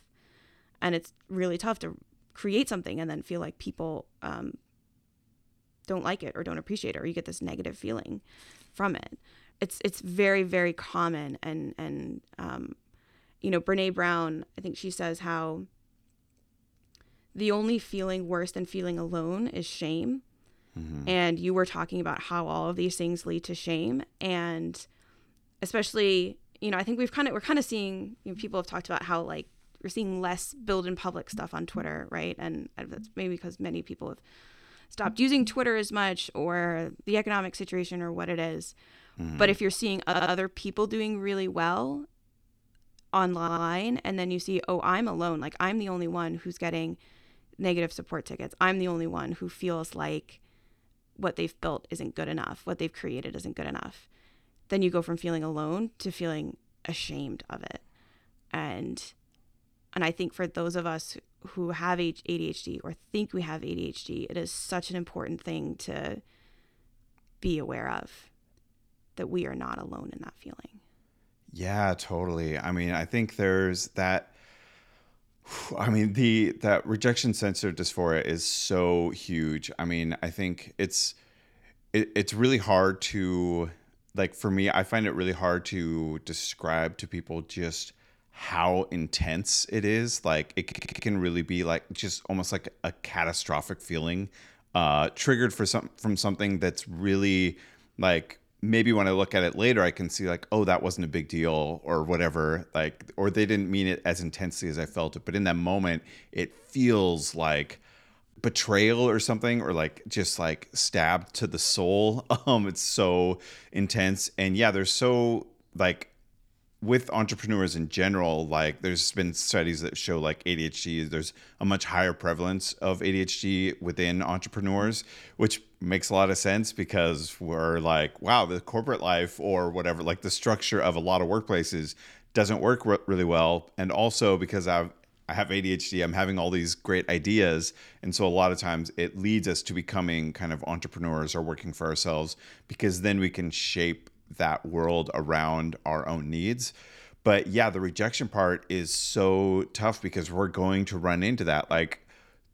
and it's really tough to create something and then feel like people um, don't like it or don't appreciate it. or you get this negative feeling from it it's it's very very common and and um, you know brene brown i think she says how the only feeling worse than feeling alone is shame. Mm-hmm. And you were talking about how all of these things lead to shame. And especially, you know, I think we've kind of, we're kind of seeing, you know, people have talked about how like we're seeing less build in public stuff on Twitter, right? And that's maybe because many people have stopped using Twitter as much or the economic situation or what it is. Mm-hmm. But if you're seeing other people doing really well online and then you see, oh, I'm alone, like I'm the only one who's getting, negative support tickets. I'm the only one who feels like what they've built isn't good enough, what they've created isn't good enough. Then you go from feeling alone to feeling ashamed of it. And and I think for those of us who have ADHD or think we have ADHD, it is such an important thing to be aware of that we are not alone in that feeling. Yeah, totally. I mean, I think there's that I mean the that rejection sensor dysphoria is so huge. I mean, I think it's it, it's really hard to like for me I find it really hard to describe to people just how intense it is. Like it can really be like just almost like a catastrophic feeling uh triggered for some from something that's really like maybe when i look at it later i can see like oh that wasn't a big deal or whatever like or they didn't mean it as intensely as i felt it but in that moment it feels like betrayal or something or like just like stabbed to the soul um it's so intense and yeah there's so like with entrepreneurs in general like there's been studies that show like ADHD there's a much higher prevalence of ADHD within entrepreneurs which makes a lot of sense because we're like wow the corporate life or whatever like the structure of a lot of workplaces doesn't work re- really well and also because I have I have ADHD I'm having all these great ideas and so a lot of times it leads us to becoming kind of entrepreneurs or working for ourselves because then we can shape that world around our own needs but yeah the rejection part is so tough because we're going to run into that like